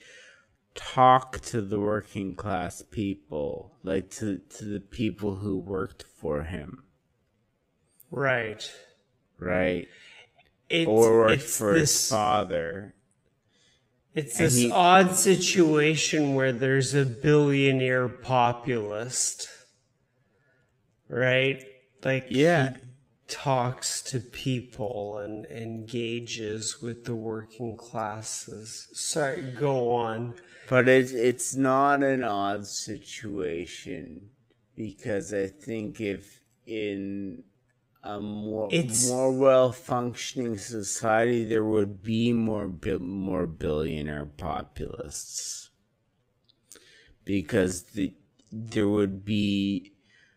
talk to the working class people, like to, to the people who worked for him. Right. Right. It's, or worked it's for this, his father. It's and this he, odd situation where there's a billionaire populist, right? Like yeah. he talks to people and engages with the working classes. Sorry, go on. But it's, it's not an odd situation because I think if in a more, it's, more well-functioning society, there would be more more billionaire populists because the, there would be